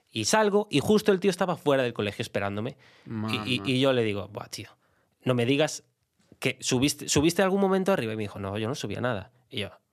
y salgo y justo el tío estaba fuera del colegio esperándome y, y, y yo le digo tío no me digas que subiste subiste algún momento arriba y me dijo no yo no subía nada y yo